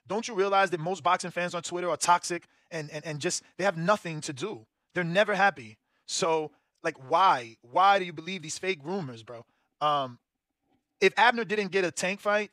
Don't you realize that most boxing fans on Twitter are toxic and, and, and just they have nothing to do. They're never happy. So, like why? Why do you believe these fake rumors, bro? Um, if Abner didn't get a tank fight,